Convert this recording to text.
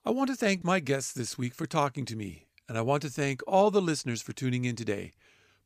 i want to thank my guests this week for talking to me and i want to thank all the listeners for tuning in today